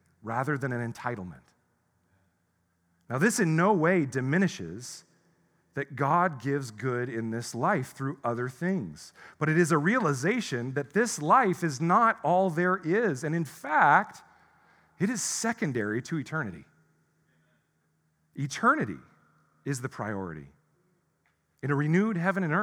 rather than an entitlement. Now, this in no way diminishes that God gives good in this life through other things. But it is a realization that this life is not all there is. And in fact, it is secondary to eternity. Eternity is the priority in a renewed heaven and